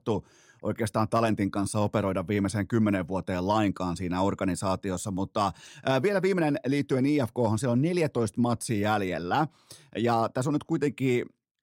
oikeastaan talentin kanssa operoida viimeiseen kymmenen vuoteen lainkaan siinä organisaatiossa, mutta vielä viimeinen liittyen IFK, on, siellä on 14 matsi jäljellä, ja tässä on nyt kuitenkin,